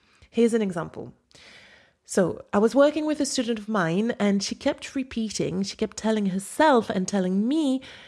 Here's an example. So I was working with a student of mine and she kept repeating, she kept telling herself and telling me